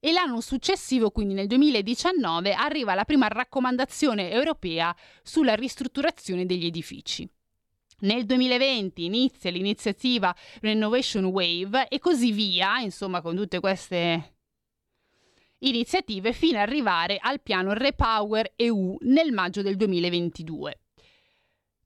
E l'anno successivo, quindi nel 2019, arriva la prima raccomandazione europea sulla ristrutturazione degli edifici. Nel 2020 inizia l'iniziativa Renovation Wave e così via, insomma, con tutte queste iniziative, fino ad arrivare al piano Repower EU nel maggio del 2022.